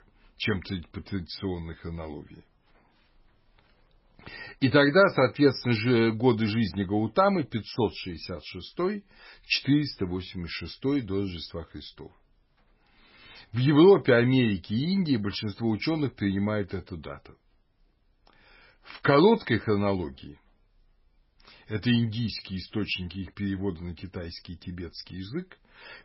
чем по традиционной хронологии. И тогда, соответственно, же годы жизни Гаутамы 566, 486 до Рождества Христов. В Европе, Америке и Индии большинство ученых принимают эту дату. В короткой хронологии это индийские источники их перевода на китайский и тибетский язык,